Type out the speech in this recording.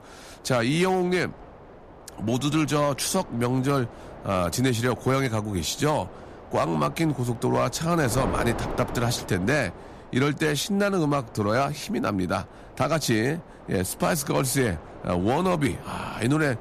자, 이영웅님 모두들 저 추석 명절 어, 지내시려고 고향에 가고 계시죠? 꽉 막힌 고속도로와 차 안에서 많이 답답들 하실 텐데. 이럴 때 신나는 음악 들어야 힘이 납니다. 다 같이, 예, 스파이스 걸스의 원너비 아, 이 노래,